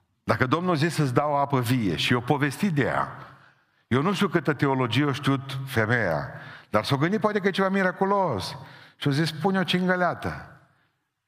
Dacă Domnul zice să-ți dau o apă vie și o povestit de ea, eu nu știu câtă teologie o știut femeia, dar s s-o a gândit poate că e ceva miraculos. Și o zis, pune o cingăleată.